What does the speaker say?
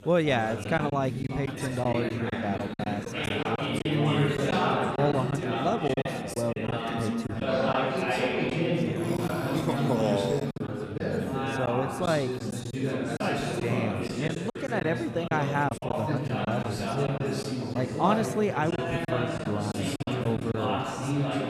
Well, yeah, it's kind of like you pay ten dollars for the battle pass, and if you want all hundred levels, well, you have to pay two hundred bucks. Oh, yeah. So it's like. It's like, damn. And looking at everything I have for the hundred levels, like honestly, I would prefer the grind over